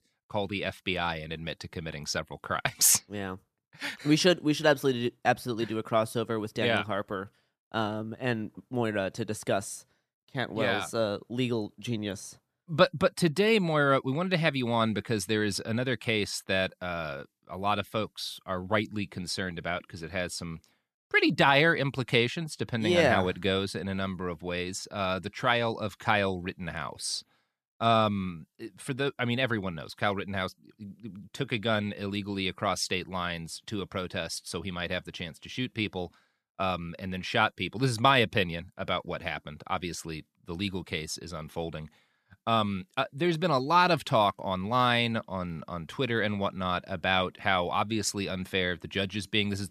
call the FBI and admit to committing several crimes. yeah, we should we should absolutely do, absolutely do a crossover with Daniel yeah. Harper um, and Moira to discuss Cantwell's yeah. uh, legal genius. But but today, Moira, we wanted to have you on because there is another case that uh, a lot of folks are rightly concerned about because it has some pretty dire implications, depending yeah. on how it goes in a number of ways. Uh, the trial of Kyle Rittenhouse. Um, for the, I mean, everyone knows Kyle Rittenhouse took a gun illegally across state lines to a protest, so he might have the chance to shoot people, um, and then shot people. This is my opinion about what happened. Obviously, the legal case is unfolding. Um, uh, there's been a lot of talk online on on Twitter and whatnot about how obviously unfair the judge is being. This is